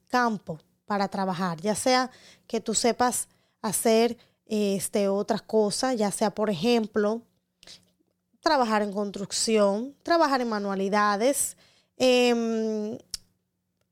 campo para trabajar, ya sea que tú sepas hacer este, otras cosas, ya sea, por ejemplo, trabajar en construcción, trabajar en manualidades. Eh,